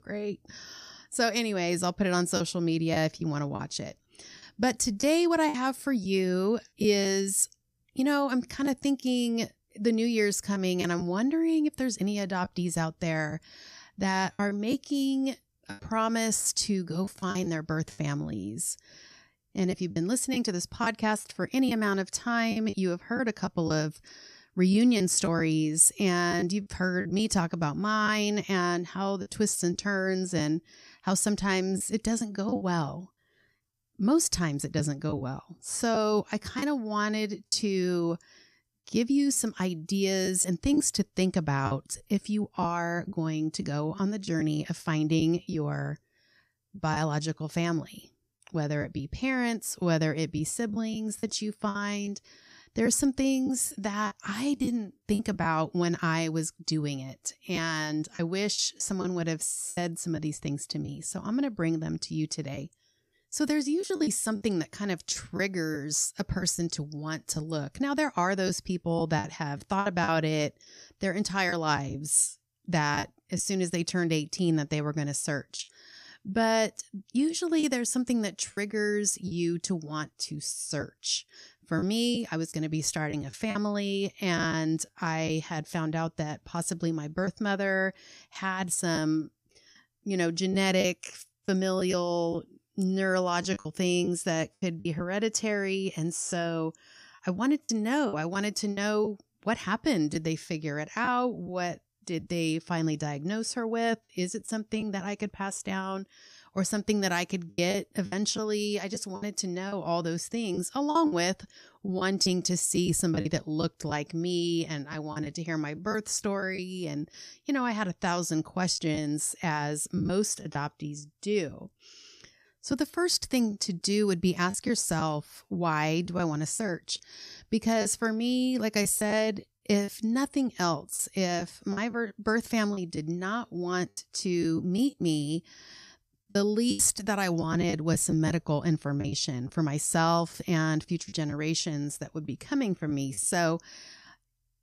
great. So, anyways, I'll put it on social media if you wanna watch it. But today, what I have for you is, you know, I'm kind of thinking the New Year's coming, and I'm wondering if there's any adoptees out there that are making a promise to go find their birth families. And if you've been listening to this podcast for any amount of time, you have heard a couple of reunion stories and you've heard me talk about mine and how the twists and turns and how sometimes it doesn't go well. Most times it doesn't go well. So I kind of wanted to give you some ideas and things to think about if you are going to go on the journey of finding your biological family whether it be parents, whether it be siblings that you find there's some things that I didn't think about when I was doing it and I wish someone would have said some of these things to me so I'm going to bring them to you today so there's usually something that kind of triggers a person to want to look now there are those people that have thought about it their entire lives that as soon as they turned 18 that they were going to search but usually, there's something that triggers you to want to search. For me, I was going to be starting a family, and I had found out that possibly my birth mother had some, you know, genetic, familial, neurological things that could be hereditary. And so I wanted to know. I wanted to know what happened. Did they figure it out? What? Did they finally diagnose her with? Is it something that I could pass down or something that I could get eventually? I just wanted to know all those things, along with wanting to see somebody that looked like me and I wanted to hear my birth story. And, you know, I had a thousand questions, as most adoptees do. So the first thing to do would be ask yourself, why do I want to search? Because for me, like I said, if nothing else, if my ver- birth family did not want to meet me, the least that I wanted was some medical information for myself and future generations that would be coming from me. So,